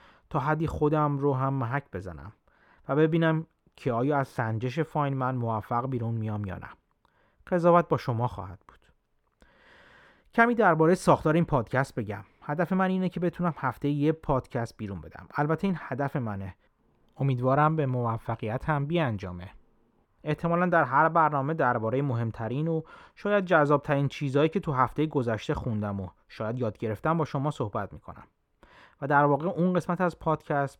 تا حدی خودم رو هم محک بزنم و ببینم که آیا از سنجش فاین من موفق بیرون میام یا نه قضاوت با شما خواهد بود کمی درباره ساختار این پادکست بگم. هدف من اینه که بتونم هفته یه پادکست بیرون بدم. البته این هدف منه. امیدوارم به موفقیت هم بی انجامه. احتمالا در هر برنامه درباره مهمترین و شاید جذابترین چیزهایی که تو هفته گذشته خوندم و شاید یاد گرفتم با شما صحبت میکنم. و در واقع اون قسمت از پادکست